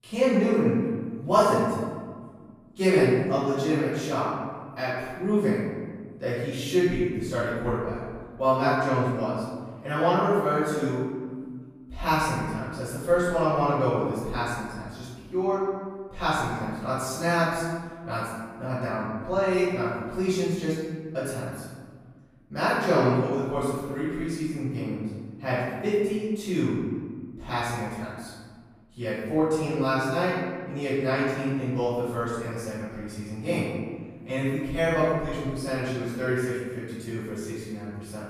Cam Newton wasn't given a legitimate shot at proving that he should be the starting quarterback while mac jones was and i want to refer to passing attempts that's the first one i want to go with is passing attempts just pure passing attempts not snaps not, not downplayed not completions just attempts mac jones over the course of three preseason games had 52 passing attempts he had 14 last night and he had 19 in both the first and the second preseason game and if we care about completion percentage he was 36 for 52 for